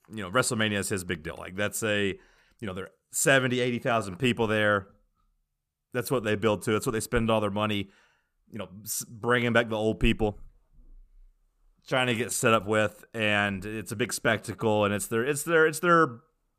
you know, WrestleMania is his big deal. Like, that's a. You know there are seventy, 80,000 people there. That's what they build to. That's what they spend all their money. You know, bringing back the old people, trying to get set up with, and it's a big spectacle. And it's their, it's their, it's their